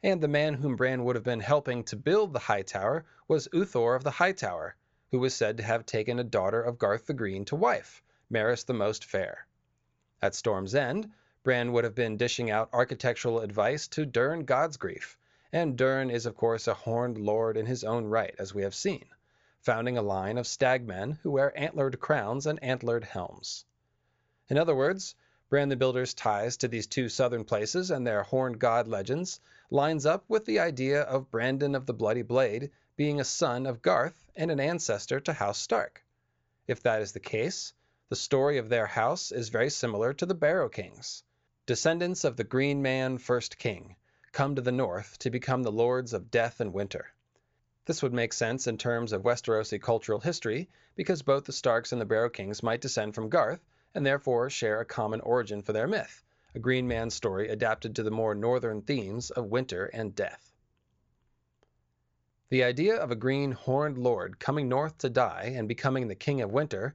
and the man whom Bran would have been helping to build the High Tower was Uthor of the High Tower, who was said to have taken a daughter of Garth the Green to wife. Maris the Most Fair. At Storm's End, Bran would have been dishing out architectural advice to Durn Godsgrief, and Durn is of course a horned lord in his own right as we have seen, founding a line of stagmen who wear antlered crowns and antlered helms. In other words, Bran the Builder's ties to these two southern places and their horned god legends lines up with the idea of Brandon of the Bloody Blade being a son of Garth and an ancestor to House Stark. If that is the case, the story of their house is very similar to the Barrow Kings. Descendants of the Green Man First King come to the north to become the lords of death and winter. This would make sense in terms of Westerosi cultural history because both the Starks and the Barrow Kings might descend from Garth and therefore share a common origin for their myth a Green Man story adapted to the more northern themes of winter and death. The idea of a Green Horned Lord coming north to die and becoming the king of winter.